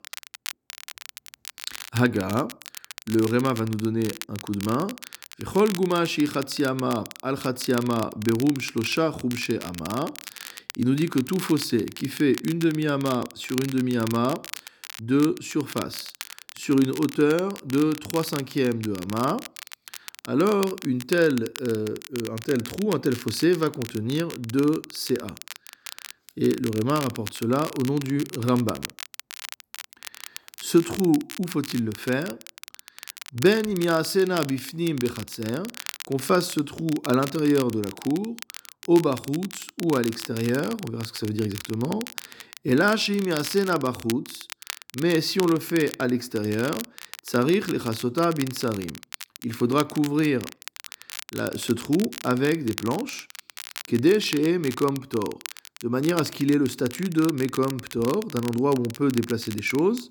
Haga, le rema va nous donner un coup de main. Il nous dit que tout fossé qui fait une demi-ama sur une demi-ama de surface, sur une hauteur de 3 cinquièmes de hama, alors une telle, euh, un tel trou, un tel fossé va contenir 2 ca. Et le Réma rapporte cela au nom du Rambam. Ce trou, où faut-il le faire qu'on fasse ce trou à l'intérieur de la cour au barout ou à l'extérieur on verra ce que ça veut dire exactement Et la mais si on le fait à l'extérieur tsarich bin il faudra couvrir la, ce trou avec des planches de manière à ce qu'il ait le statut de mekomptor d'un endroit où on peut déplacer des choses